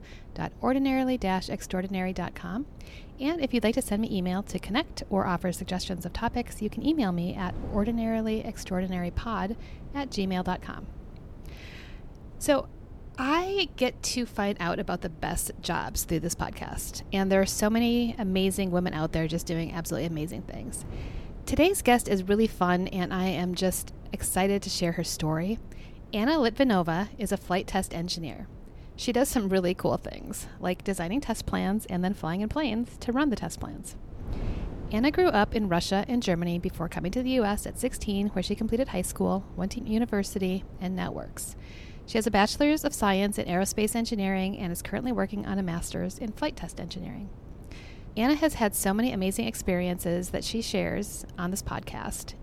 extraordinary.com. And if you'd like to send me email to connect or offer suggestions of topics, you can email me at ordinarily pod at gmail.com. So I get to find out about the best jobs through this podcast. And there are so many amazing women out there just doing absolutely amazing things. Today's guest is really fun, and I am just excited to share her story anna litvinova is a flight test engineer she does some really cool things like designing test plans and then flying in planes to run the test plans anna grew up in russia and germany before coming to the us at 16 where she completed high school went to university and networks she has a bachelor's of science in aerospace engineering and is currently working on a master's in flight test engineering Anna has had so many amazing experiences that she shares on this podcast.